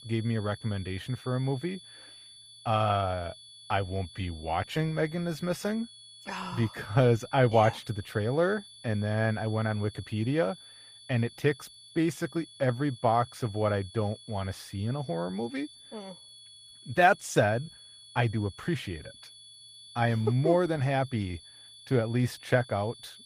gave me a recommendation for a movie. Uh, I won't be watching Megan Is Missing because I watched yeah. the trailer and then I went on Wikipedia and it ticks basically every box of what I don't want to see in a horror movie. Mm. That said, I do appreciate it. I am more than happy to at least check out.